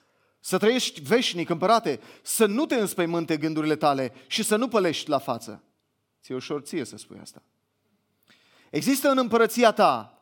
Să trăiești veșnic, împărate, să nu te înspăimânte gândurile tale și să nu pălești la față. Ți-e ușor ție să spui asta. Există în împărăția ta,